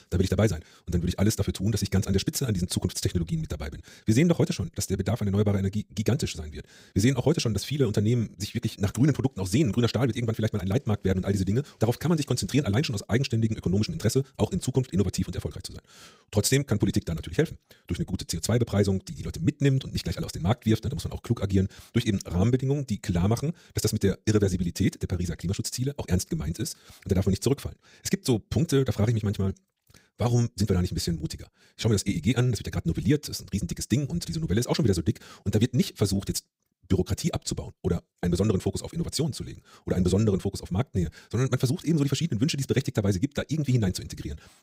da will ich dabei sein. Und dann würde ich alles dafür tun, dass ich ganz an der Spitze an diesen Zukunftstechnologien mit dabei bin. Wir sehen doch heute schon, dass der Bedarf an erneuerbarer Energie gigantisch sein wird. Wir sehen auch heute schon, dass viele Unternehmen sich wirklich nach grünen Produkten auch sehnen. Grüner Stahl wird irgendwann vielleicht mal ein Leitmarkt werden und all diese Dinge. Darauf kann man sich konzentrieren allein schon aus eigenständigem ökonomischen Interesse, auch in Zukunft innovativ und erfolgreich zu sein. Trotzdem kann Politik da natürlich helfen durch eine gute CO2-Bepreisung, die die Leute mitnimmt und nicht gleich alle aus den Markt wirft, ne, da muss man auch klug agieren. Durch eben Rahmenbedingungen, die klar machen, dass das mit der Irreversibilität der Pariser Klimaschutzziele auch ernst gemeint ist, und da darf man nicht zurückfallen. Es gibt so Punkte, da frage ich mich manchmal, warum sind wir da nicht ein bisschen mutiger? Ich schaue mir das EEG an, das wird ja gerade novelliert, das ist ein riesendickes Ding und diese Novelle ist auch schon wieder so dick. Und da wird nicht versucht, jetzt Bürokratie abzubauen oder einen besonderen Fokus auf Innovationen zu legen oder einen besonderen Fokus auf Marktnähe, sondern man versucht eben so die verschiedenen Wünsche, die es berechtigterweise gibt, da irgendwie hinein zu integrieren.